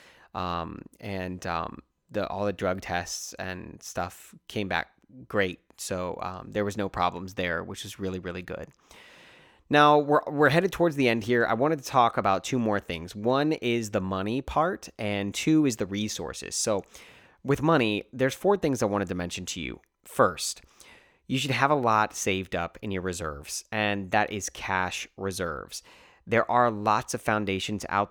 um, and um, the, all the drug tests and stuff came back great so um, there was no problems there which is really really good now we're, we're headed towards the end here i wanted to talk about two more things one is the money part and two is the resources so with money there's four things i wanted to mention to you first you should have a lot saved up in your reserves and that is cash reserves there are lots of foundations